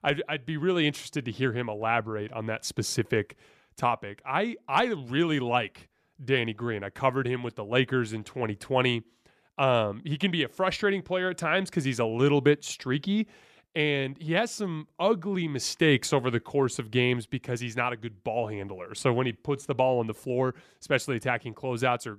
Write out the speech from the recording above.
I'd, I'd be really interested to hear him elaborate on that specific topic. I, I really like Danny Green. I covered him with the Lakers in 2020. Um, he can be a frustrating player at times because he's a little bit streaky. And he has some ugly mistakes over the course of games because he's not a good ball handler. So, when he puts the ball on the floor, especially attacking closeouts or